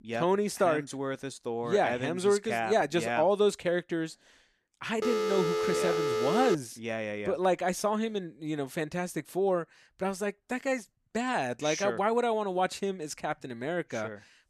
yeah. Tony Stark. worth as Thor. Yeah, Evans, Hemsworth. Is his, yeah, just yeah. all those characters. I didn't know who Chris yeah. Evans was. Yeah, yeah, yeah. But like, I saw him in you know Fantastic Four, but I was like, that guy's bad like sure. why would i want to watch him as captain america